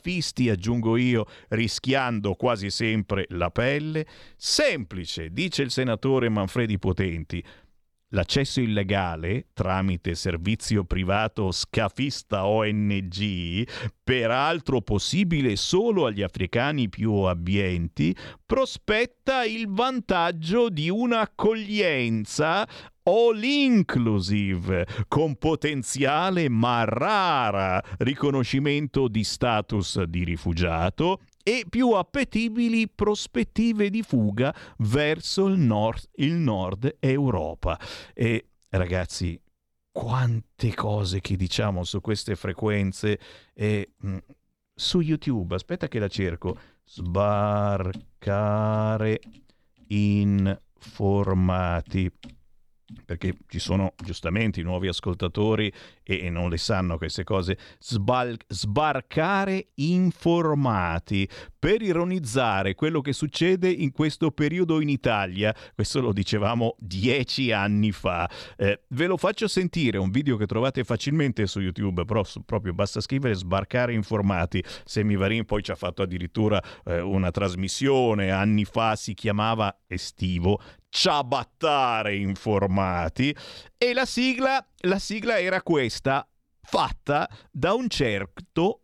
aggiungo io, rischiando quasi sempre la pelle. Semplice, dice il senatore Manfredi Potenti. L'accesso illegale tramite servizio privato scafista ONG, peraltro possibile solo agli africani più abbienti, prospetta il vantaggio di un'accoglienza all inclusive con potenziale ma rara riconoscimento di status di rifugiato e più appetibili prospettive di fuga verso il nord, il nord Europa. E ragazzi, quante cose che diciamo su queste frequenze! E, mh, su YouTube, aspetta, che la cerco, sbarcare in formati perché ci sono giustamente i nuovi ascoltatori e non le sanno queste cose Sbal- sbarcare informati per ironizzare quello che succede in questo periodo in Italia questo lo dicevamo dieci anni fa eh, ve lo faccio sentire un video che trovate facilmente su YouTube però su- proprio basta scrivere sbarcare informati Semivarini poi ci ha fatto addirittura eh, una trasmissione anni fa si chiamava Estivo ciabattare informati e la sigla la sigla era questa fatta da un certo